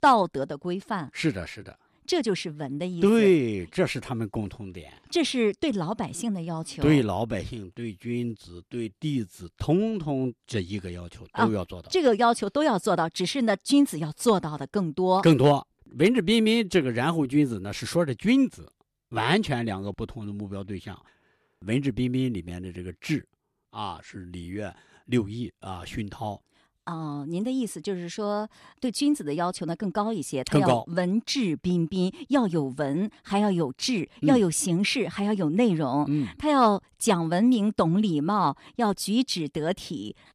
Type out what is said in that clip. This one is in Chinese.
道德的规范。是的，是的，这就是文的意思。对，这是他们共同点。这是对老百姓的要求，对老百姓、对君子、对弟子，通通这一个要求都要做到。啊、这个要求都要做到，只是呢，君子要做到的更多。更多，文质彬彬这个，然后君子呢是说着君子。完全两个不同的目标对象，文质彬彬里面的这个质，啊，是礼乐六艺啊熏陶。哦，您的意思就是说，对君子的要求呢更高一些，他要文质彬彬，要有文，还要有质，要有形式，嗯、还要有内容、嗯。他要讲文明，懂礼貌，要举止得体